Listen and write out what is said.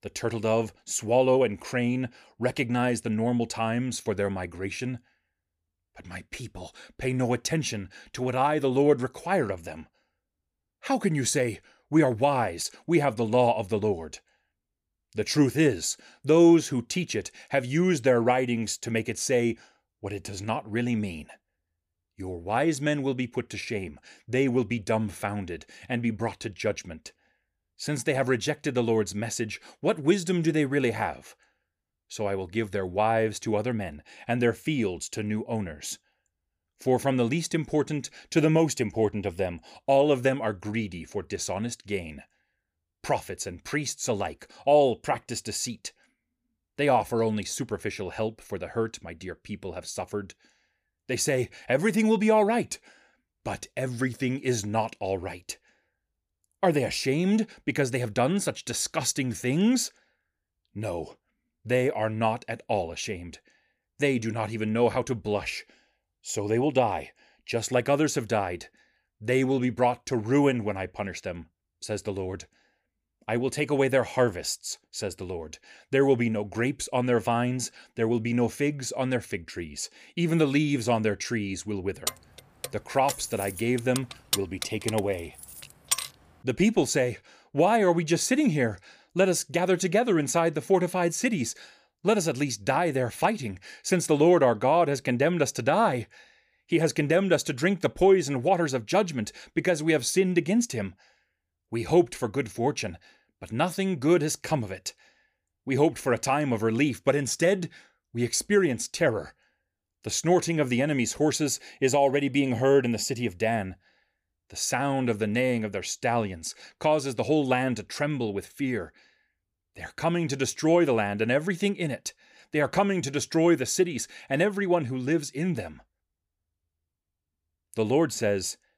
The turtle dove, swallow, and crane recognize the normal times for their migration. But my people pay no attention to what I, the Lord, require of them. How can you say, we are wise, we have the law of the Lord. The truth is, those who teach it have used their writings to make it say what it does not really mean. Your wise men will be put to shame, they will be dumbfounded, and be brought to judgment. Since they have rejected the Lord's message, what wisdom do they really have? So I will give their wives to other men, and their fields to new owners. For from the least important to the most important of them, all of them are greedy for dishonest gain. Prophets and priests alike all practice deceit. They offer only superficial help for the hurt my dear people have suffered. They say, everything will be all right. But everything is not all right. Are they ashamed because they have done such disgusting things? No, they are not at all ashamed. They do not even know how to blush. So they will die, just like others have died. They will be brought to ruin when I punish them, says the Lord. I will take away their harvests, says the Lord. There will be no grapes on their vines, there will be no figs on their fig trees, even the leaves on their trees will wither. The crops that I gave them will be taken away. The people say, Why are we just sitting here? Let us gather together inside the fortified cities. Let us at least die there, fighting, since the Lord our God has condemned us to die. He has condemned us to drink the poisoned waters of judgment because we have sinned against him. We hoped for good fortune, but nothing good has come of it. We hoped for a time of relief, but instead we experienced terror. The snorting of the enemy's horses is already being heard in the city of Dan. The sound of the neighing of their stallions causes the whole land to tremble with fear. They are coming to destroy the land and everything in it. They are coming to destroy the cities and everyone who lives in them. The Lord says,